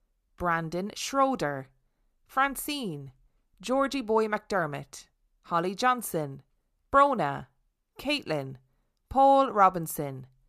Brandon Schroeder Francine Georgie Boy McDermott Holly Johnson, Brona, Caitlin, Paul Robinson,